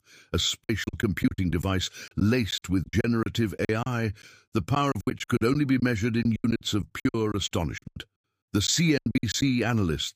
a spatial computing device laced with generative AI. The power of which could only be measured in units of pure astonishment. The CNBC